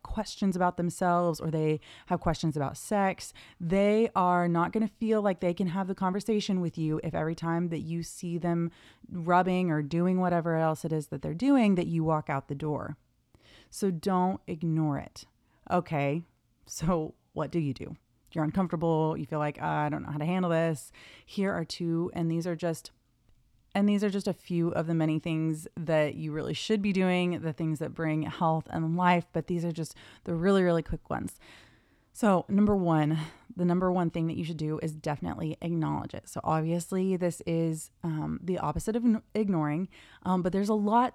questions about themselves or they have questions about sex, they are not going to feel like they can have the conversation with you if every time that you see them rubbing or doing whatever else it is that they're doing that you walk out the door. So don't ignore it. Okay? So what do you do? You're uncomfortable. You feel like oh, I don't know how to handle this. Here are two, and these are just, and these are just a few of the many things that you really should be doing. The things that bring health and life. But these are just the really, really quick ones. So number one, the number one thing that you should do is definitely acknowledge it. So obviously, this is um, the opposite of ignoring. Um, but there's a lot